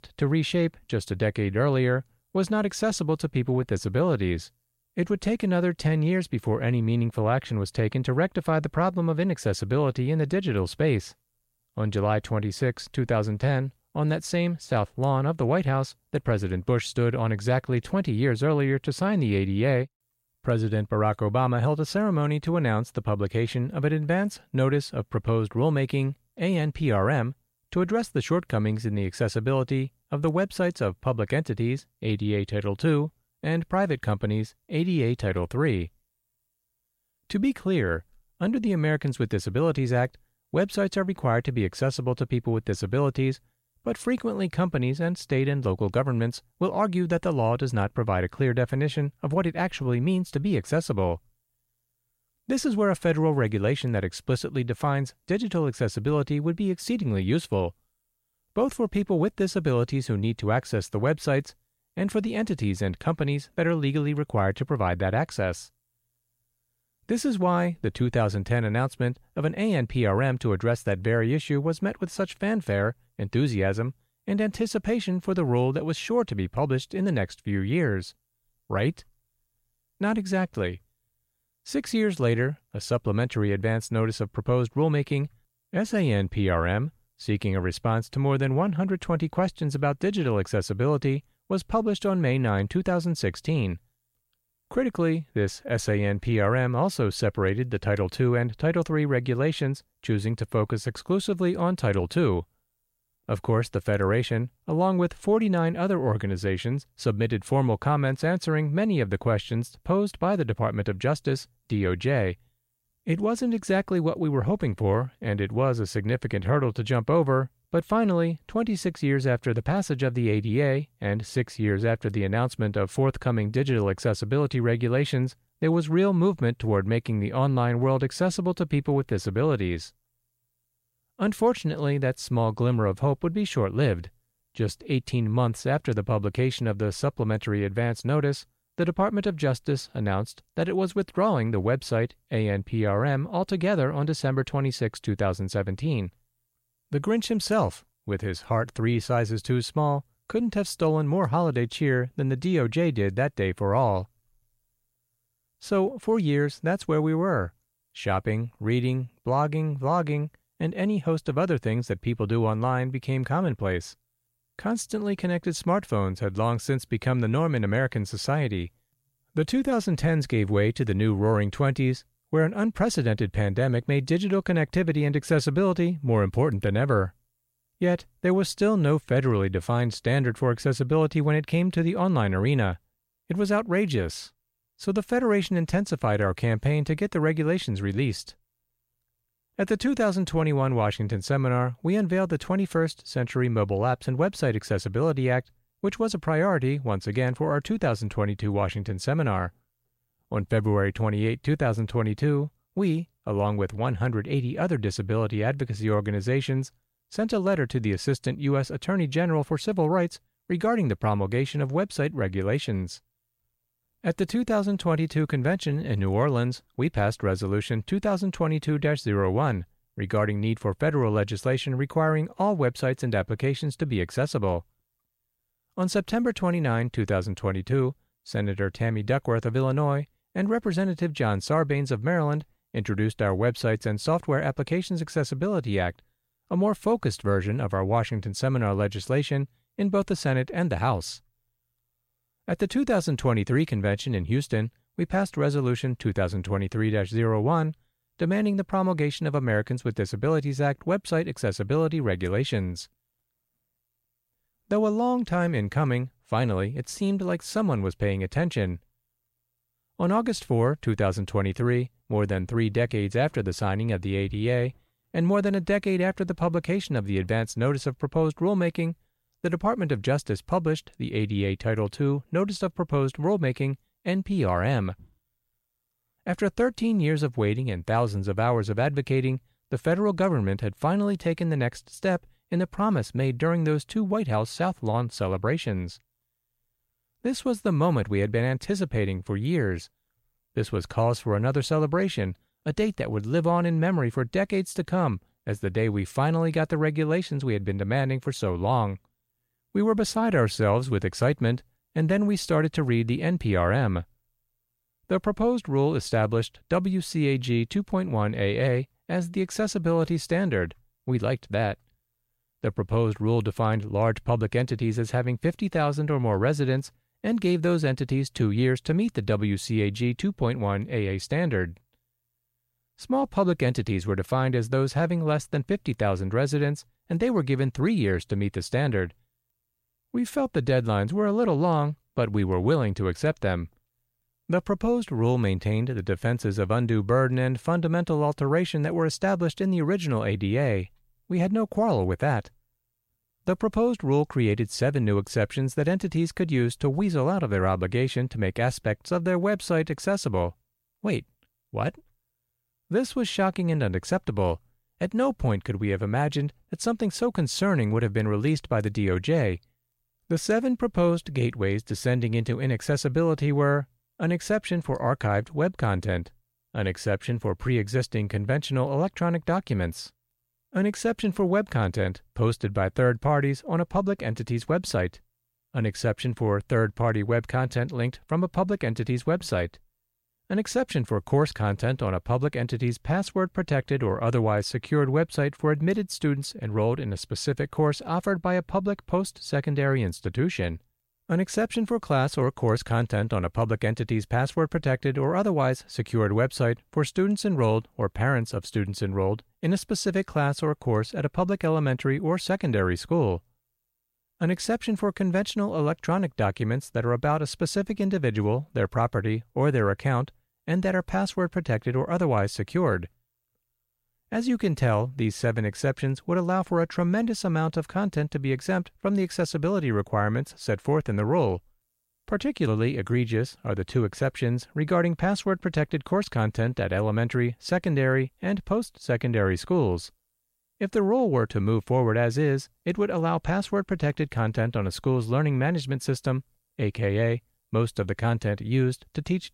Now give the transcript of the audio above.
to reshape just a decade earlier, was not accessible to people with disabilities. It would take another 10 years before any meaningful action was taken to rectify the problem of inaccessibility in the digital space. On July 26, 2010, on that same South Lawn of the White House that President Bush stood on exactly 20 years earlier to sign the ADA, president barack obama held a ceremony to announce the publication of an advance notice of proposed rulemaking ANPRM, to address the shortcomings in the accessibility of the websites of public entities ada title II, and private companies ada title III. to be clear under the americans with disabilities act websites are required to be accessible to people with disabilities but frequently, companies and state and local governments will argue that the law does not provide a clear definition of what it actually means to be accessible. This is where a federal regulation that explicitly defines digital accessibility would be exceedingly useful, both for people with disabilities who need to access the websites and for the entities and companies that are legally required to provide that access. This is why the 2010 announcement of an ANPRM to address that very issue was met with such fanfare enthusiasm and anticipation for the rule that was sure to be published in the next few years right not exactly six years later a supplementary advance notice of proposed rulemaking sanprm seeking a response to more than 120 questions about digital accessibility was published on may 9 2016 critically this sanprm also separated the title ii and title iii regulations choosing to focus exclusively on title ii. Of course, the Federation, along with 49 other organizations, submitted formal comments answering many of the questions posed by the Department of Justice, DOJ. It wasn't exactly what we were hoping for, and it was a significant hurdle to jump over, but finally, 26 years after the passage of the ADA, and six years after the announcement of forthcoming digital accessibility regulations, there was real movement toward making the online world accessible to people with disabilities. Unfortunately, that small glimmer of hope would be short lived. Just 18 months after the publication of the supplementary advance notice, the Department of Justice announced that it was withdrawing the website ANPRM altogether on December 26, 2017. The Grinch himself, with his heart three sizes too small, couldn't have stolen more holiday cheer than the DOJ did that day for all. So, for years, that's where we were shopping, reading, blogging, vlogging. And any host of other things that people do online became commonplace. Constantly connected smartphones had long since become the norm in American society. The 2010s gave way to the new roaring 20s, where an unprecedented pandemic made digital connectivity and accessibility more important than ever. Yet, there was still no federally defined standard for accessibility when it came to the online arena. It was outrageous. So the Federation intensified our campaign to get the regulations released. At the 2021 Washington Seminar, we unveiled the 21st Century Mobile Apps and Website Accessibility Act, which was a priority once again for our 2022 Washington Seminar. On February 28, 2022, we, along with 180 other disability advocacy organizations, sent a letter to the Assistant U.S. Attorney General for Civil Rights regarding the promulgation of website regulations. At the 2022 convention in New Orleans, we passed resolution 2022-01 regarding need for federal legislation requiring all websites and applications to be accessible. On September 29, 2022, Senator Tammy Duckworth of Illinois and Representative John Sarbanes of Maryland introduced our Websites and Software Applications Accessibility Act, a more focused version of our Washington Seminar legislation in both the Senate and the House. At the 2023 convention in Houston, we passed resolution 2023-01 demanding the promulgation of Americans with Disabilities Act website accessibility regulations. Though a long time in coming, finally it seemed like someone was paying attention. On August 4, 2023, more than 3 decades after the signing of the ADA and more than a decade after the publication of the advance notice of proposed rulemaking, the Department of Justice published the ADA Title II Notice of Proposed Rulemaking, NPRM. After 13 years of waiting and thousands of hours of advocating, the federal government had finally taken the next step in the promise made during those two White House South Lawn celebrations. This was the moment we had been anticipating for years. This was cause for another celebration, a date that would live on in memory for decades to come as the day we finally got the regulations we had been demanding for so long. We were beside ourselves with excitement, and then we started to read the NPRM. The proposed rule established WCAG 2.1 AA as the accessibility standard. We liked that. The proposed rule defined large public entities as having 50,000 or more residents and gave those entities two years to meet the WCAG 2.1 AA standard. Small public entities were defined as those having less than 50,000 residents and they were given three years to meet the standard. We felt the deadlines were a little long, but we were willing to accept them. The proposed rule maintained the defenses of undue burden and fundamental alteration that were established in the original ADA. We had no quarrel with that. The proposed rule created seven new exceptions that entities could use to weasel out of their obligation to make aspects of their website accessible. Wait, what? This was shocking and unacceptable. At no point could we have imagined that something so concerning would have been released by the DOJ. The seven proposed gateways descending into inaccessibility were an exception for archived web content, an exception for pre existing conventional electronic documents, an exception for web content posted by third parties on a public entity's website, an exception for third party web content linked from a public entity's website. An exception for course content on a public entity's password protected or otherwise secured website for admitted students enrolled in a specific course offered by a public post secondary institution. An exception for class or course content on a public entity's password protected or otherwise secured website for students enrolled or parents of students enrolled in a specific class or course at a public elementary or secondary school. An exception for conventional electronic documents that are about a specific individual, their property, or their account. And that are password protected or otherwise secured. As you can tell, these seven exceptions would allow for a tremendous amount of content to be exempt from the accessibility requirements set forth in the rule. Particularly egregious are the two exceptions regarding password protected course content at elementary, secondary, and post secondary schools. If the rule were to move forward as is, it would allow password protected content on a school's learning management system, aka. Most of the content used to teach